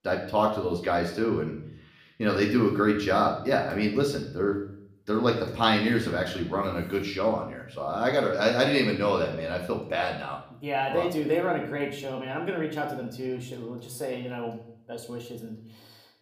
I talked to those guys too, and you know they do a great job. Yeah, I mean, listen, they're they're like the pioneers of actually running a good show on here. So I got to I, I didn't even know that, man. I feel bad now. Yeah, they Ugh. do. They run a great show, man. I'm gonna reach out to them too. We'll just say you know best wishes and.